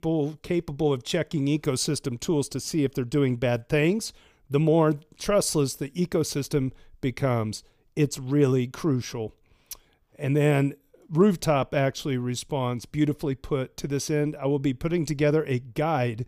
capable of checking ecosystem tools to see if they're doing bad things, the more trustless the ecosystem becomes. It's really crucial. And then Rooftop actually responds beautifully put to this end I will be putting together a guide